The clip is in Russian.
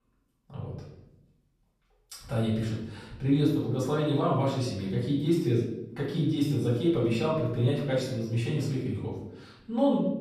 Вот. Таня пишет: Приветствую, благословение вам, вашей семье. Какие действия, какие действия Захей пообещал предпринять в качестве возмещения своих грехов? Ну, он